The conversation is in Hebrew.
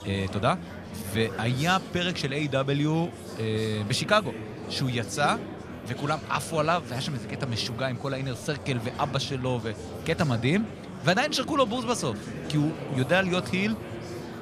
אה, תודה. והיה פרק של A.W אה, בשיקגו, שהוא יצא. וכולם עפו עליו, והיה שם איזה קטע משוגע עם כל ה-Hiners circle ואבא שלו, וקטע מדהים. ועדיין שרקו לו בורס בסוף. כי הוא יודע להיות היל